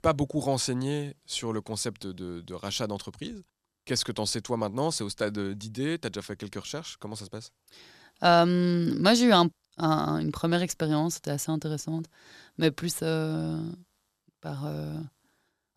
pas beaucoup renseigné sur le concept de, de rachat d'entreprise qu'est-ce que t'en sais toi maintenant, c'est au stade d'idée as déjà fait quelques recherches, comment ça se passe euh, moi j'ai eu un, un, une première expérience, c'était assez intéressante mais plus euh, par